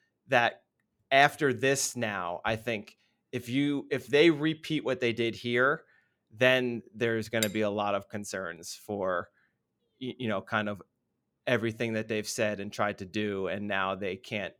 that after this now i think if you if they repeat what they did here then there's going to be a lot of concerns for you know kind of everything that they've said and tried to do and now they can't